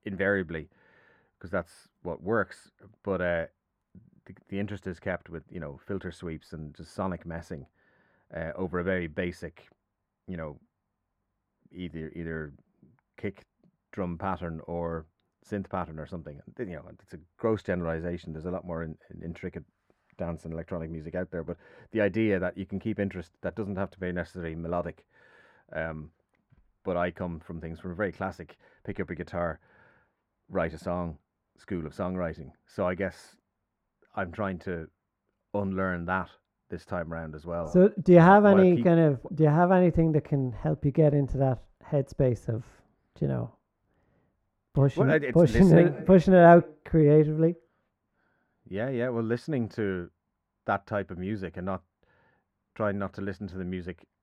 invariably cuz that's what works but uh the, the interest is kept with you know filter sweeps and just sonic messing uh, over a very basic you know either either kick drum pattern or Synth pattern, or something, you know, it's a gross generalization. There's a lot more in, in intricate dance and electronic music out there, but the idea that you can keep interest that doesn't have to be necessarily melodic. Um, but I come from things from a very classic pick up a guitar, write a song, school of songwriting. So I guess I'm trying to unlearn that this time around as well. So, do you have While any keep, kind of do you have anything that can help you get into that headspace of, Do you know? Pushing, well, pushing, it. pushing it out creatively. Yeah, yeah. Well, listening to that type of music and not trying not to listen to the music